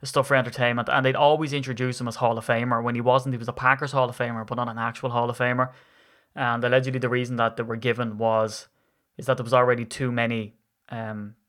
stuff for entertainment, and they'd always introduce him as Hall of Famer when he wasn't. He was a Packers Hall of Famer, but not an actual Hall of Famer. And allegedly, the reason that they were given was is that there was already too many um